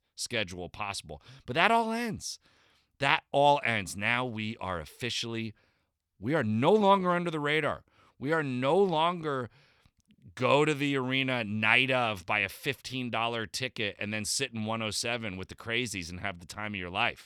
schedule possible. But that all ends. That all ends now. We are officially, we are no longer under the radar. We are no longer go to the arena night of, buy a fifteen dollar ticket, and then sit in one oh seven with the crazies and have the time of your